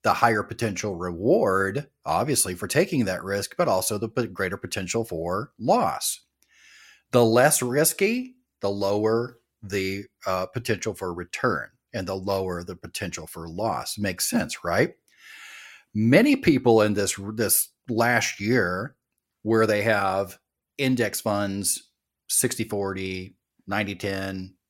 the higher potential reward, obviously, for taking that risk, but also the greater potential for loss. The less risky, the lower the uh, potential for return and the lower the potential for loss. Makes sense, right? many people in this this last year where they have index funds 60 40 90 10